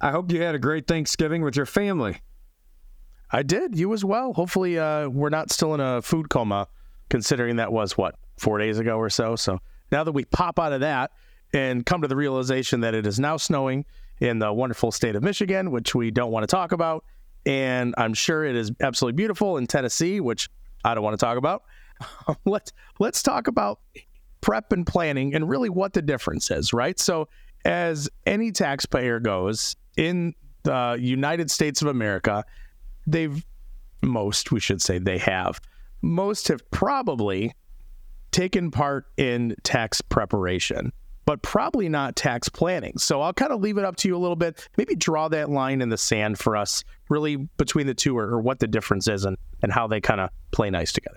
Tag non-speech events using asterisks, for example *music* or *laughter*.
I hope you had a great Thanksgiving with your family. I did. You as well. Hopefully, uh, we're not still in a food coma, considering that was what four days ago or so. So now that we pop out of that and come to the realization that it is now snowing in the wonderful state of Michigan, which we don't want to talk about, and I'm sure it is absolutely beautiful in Tennessee, which I don't want to talk about. Let's *laughs* let's talk about prep and planning, and really what the difference is. Right. So. As any taxpayer goes in the United States of America, they've most, we should say, they have most have probably taken part in tax preparation, but probably not tax planning. So I'll kind of leave it up to you a little bit. Maybe draw that line in the sand for us, really, between the two or, or what the difference is and, and how they kind of play nice